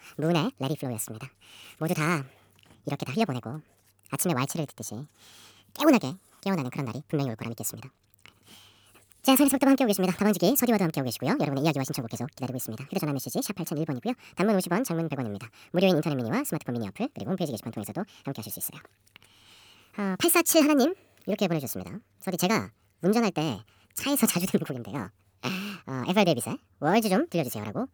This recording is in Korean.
문의 레디 플로우였습니다 모두 다 이렇게 다 흘려보내고 아침에 왈츠를 듣듯이 깨운하게 깨어나는 그런 날이 분명히 올 거라 믿겠습니다 자, 서인의 소벽도 함께하고 계십니다. 다방지기 서디와도 함께하고 계시고요. 여러분의 이야기와 신청곡 계속 기다리고 있습니다. 휴대전화 메시지 8001번이고요. 단문 50원, 장문 100원입니다. 무료인 인터넷 미니와 스마트폰 미니 어플 그리고 홈페이지 게시판 통해서도 함께하실 수 있어요. 어, 8 4 7하나님 이렇게 보내주셨습니다. 서디, 제가 운전할 때 차에서 자주 듣는 곡인데요. 에버데 어, 비서요. 월즈 좀 들려주세요 라고